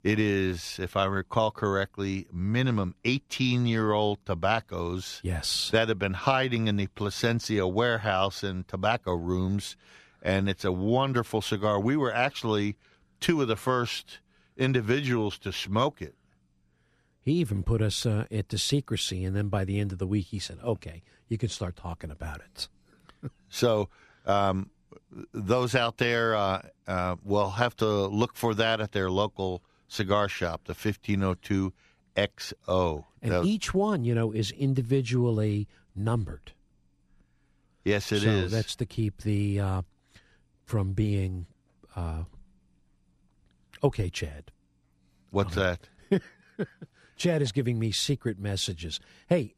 it is, if I recall correctly, minimum eighteen-year-old tobaccos. Yes, that have been hiding in the Placencia warehouse and tobacco rooms, and it's a wonderful cigar. We were actually two of the first individuals to smoke it. He even put us uh, into secrecy, and then by the end of the week, he said, "Okay, you can start talking about it." so. Um, those out there uh, uh, will have to look for that at their local cigar shop. The fifteen oh two X O, and Those. each one, you know, is individually numbered. Yes, it so is. That's to keep the uh, from being uh, okay, Chad. What's uh, that? Chad is giving me secret messages. Hey,